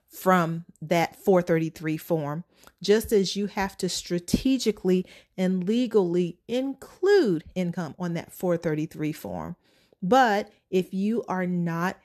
from that 433 form, just as you have to strategically and legally include income on that 433 form. But if you are not